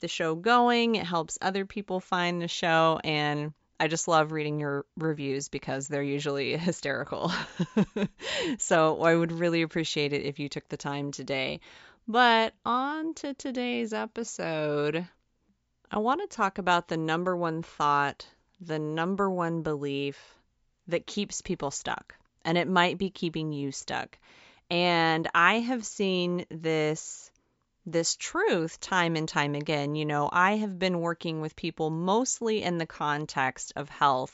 the show going, it helps other people find the show. And I just love reading your reviews because they're usually hysterical. So, I would really appreciate it if you took the time today. But on to today's episode i want to talk about the number one thought the number one belief that keeps people stuck and it might be keeping you stuck and i have seen this this truth time and time again you know i have been working with people mostly in the context of